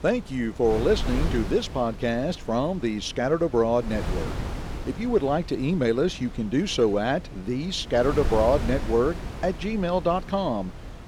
Thank you for listening to this podcast from the Scattered Abroad Network. If you would like to email us, you can do so at thescatteredabroadnetwork at gmail.com.